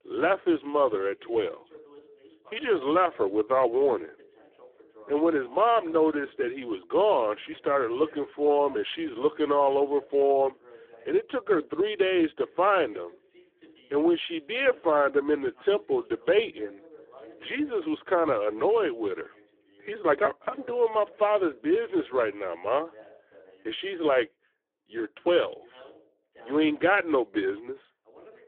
left his mother at twelve. He just left her without warning. And when his mom noticed that he was gone, she started looking for him and she's looking all over for him. And it took her three days to find him. And when she did find him in the temple debating, Jesus was kind of annoyed with her. He's like, I'm doing my father's business right now, Ma. And she's like, You're 12. You ain't got no business.